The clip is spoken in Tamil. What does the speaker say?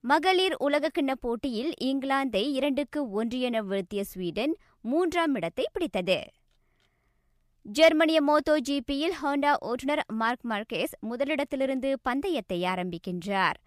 மகளிர் உலக கிண்ணப் போட்டியில் இங்கிலாந்தை இரண்டுக்கு ஒன்று என வீழ்த்திய ஸ்வீடன் மூன்றாம் இடத்தை பிடித்தது ஜெர்மனிய மோத்தோ ஜிபியில் ஹாண்டா ஓட்டுநர் மார்க் மார்கேஸ் முதலிடத்திலிருந்து பந்தயத்தை ஆரம்பிக்கின்றார்